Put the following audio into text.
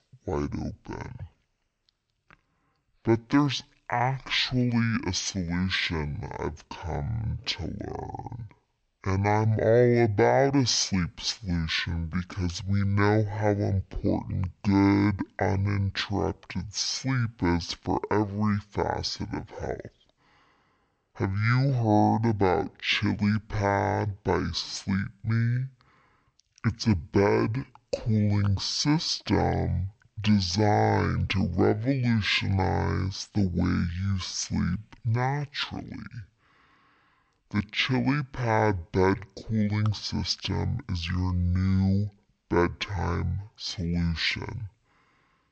wide open. But there's actually a solution I've come to learn. And I'm all about a sleep solution because we know how important good, uninterrupted sleep is for every facet of health. Have you heard about ChiliPad by SleepMe? It's a bed cooling system designed to revolutionize the way you sleep naturally. The ChiliPad bed cooling system is your new bedtime solution.